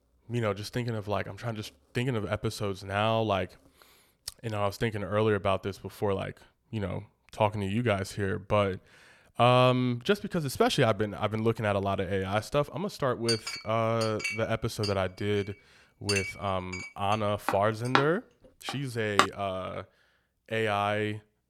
um, you know, just thinking of, like, I'm trying to just Thinking of episodes now, like you know, I was thinking earlier about this before, like you know, talking to you guys here. But um, just because, especially, I've been I've been looking at a lot of AI stuff. I'm gonna start with uh, the episode that I did with um, Anna Farzender. She's a uh, AI